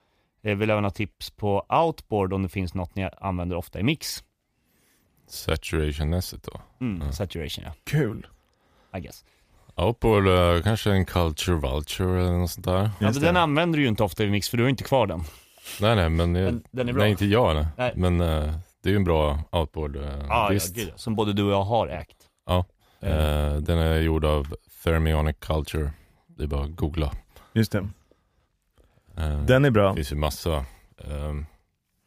Vill även ha tips på outboard om det finns något ni använder ofta i mix Saturation nesset då mm, mm. Saturation ja Kul I guess Outboard kanske en culture vulture eller något sånt där ja, Den använder du ju inte ofta i mix för du är inte kvar den Nej nej men det men den är nej, inte jag nej. Nej. Men det är ju en bra outboard visst ah, ja, Som både du och jag har ägt Ja Uh. Den är gjord av Thermionic Culture. Det är bara att googla. Just det. Uh. Den är bra. Det finns ju massa.